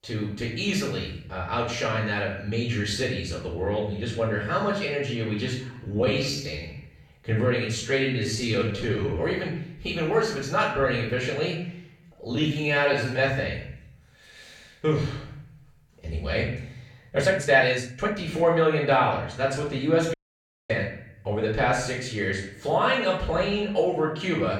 to, to easily uh, outshine that of major cities of the world. And you just wonder how much energy are we just wasting, converting it straight into CO2? Or even, even worse, if it's not burning efficiently, leaking out as methane. Whew. Anyway, our second stat is $24 million. That's what the US government spent over the past six years flying a plane over Cuba.